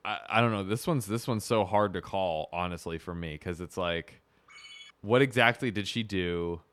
I, I don't know. This one's this one's so hard to call, honestly, for me, because it's like, what exactly did she do?